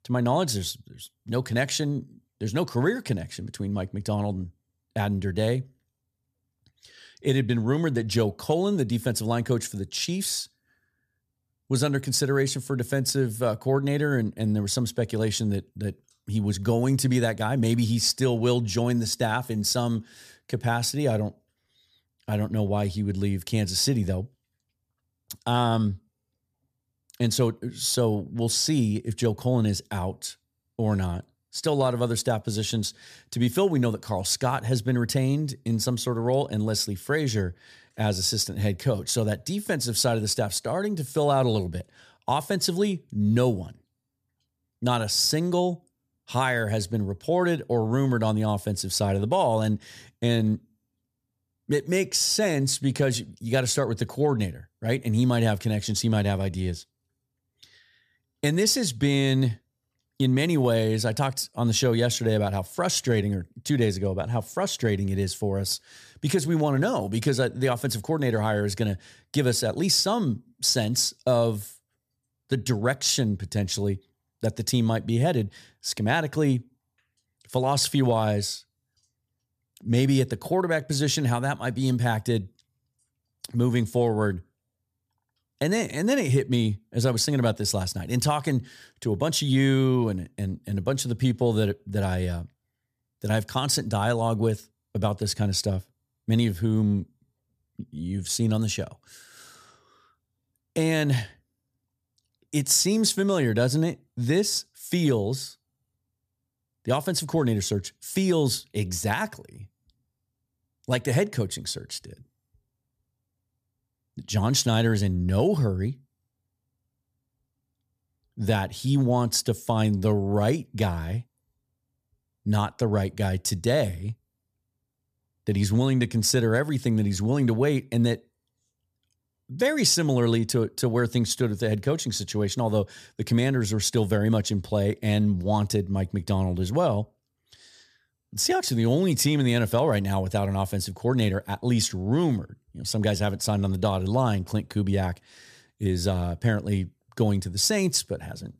To my knowledge, there's, there's no connection, there's no career connection between Mike McDonald and Adam Durday it had been rumored that joe colin the defensive line coach for the chiefs was under consideration for defensive uh, coordinator and and there was some speculation that that he was going to be that guy maybe he still will join the staff in some capacity i don't i don't know why he would leave kansas city though um and so so we'll see if joe colin is out or not Still a lot of other staff positions to be filled. We know that Carl Scott has been retained in some sort of role and Leslie Frazier as assistant head coach. So that defensive side of the staff starting to fill out a little bit. Offensively, no one, not a single hire has been reported or rumored on the offensive side of the ball. And and it makes sense because you got to start with the coordinator, right? And he might have connections, he might have ideas. And this has been. In many ways, I talked on the show yesterday about how frustrating, or two days ago, about how frustrating it is for us because we want to know because the offensive coordinator hire is going to give us at least some sense of the direction potentially that the team might be headed, schematically, philosophy wise, maybe at the quarterback position, how that might be impacted moving forward. And then, and then it hit me as I was thinking about this last night in talking to a bunch of you and and, and a bunch of the people that that I uh, that I have constant dialogue with about this kind of stuff many of whom you've seen on the show and it seems familiar doesn't it this feels the offensive coordinator search feels exactly like the head coaching search did John Schneider is in no hurry. That he wants to find the right guy, not the right guy today. That he's willing to consider everything. That he's willing to wait. And that very similarly to, to where things stood at the head coaching situation. Although the Commanders are still very much in play and wanted Mike McDonald as well. The Seahawks are the only team in the NFL right now without an offensive coordinator, at least rumored. You know, some guys haven't signed on the dotted line. Clint Kubiak is uh, apparently going to the Saints, but hasn't,